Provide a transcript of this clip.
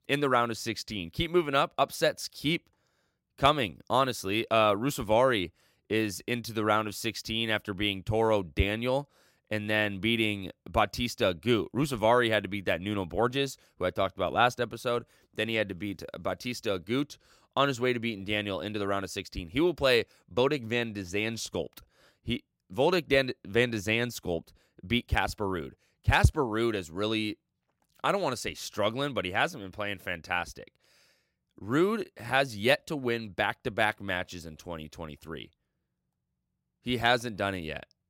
in the round of 16. Keep moving up, upsets keep coming, honestly. Uh, Rusavari is into the round of 16 after being Toro Daniel and then beating Batista Goot. Rusavari had to beat that Nuno Borges, who I talked about last episode. Then he had to beat Batista Gut. On his way to beating Daniel into the round of 16, he will play Bodig van de sculpt. He, Voldic van de sculpt beat Casper Rood. Casper Rood is really, I don't want to say struggling, but he hasn't been playing fantastic. Rude has yet to win back to back matches in 2023. He hasn't done it yet,